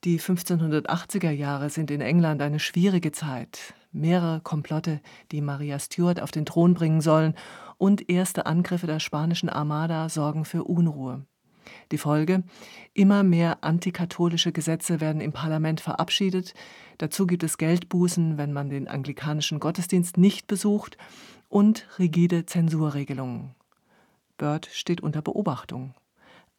Die 1580er Jahre sind in England eine schwierige Zeit. Mehrere Komplotte, die Maria Stuart auf den Thron bringen sollen, und erste Angriffe der spanischen Armada sorgen für Unruhe. Die Folge, immer mehr antikatholische Gesetze werden im Parlament verabschiedet, dazu gibt es Geldbußen, wenn man den anglikanischen Gottesdienst nicht besucht, und rigide Zensurregelungen. Bird steht unter Beobachtung.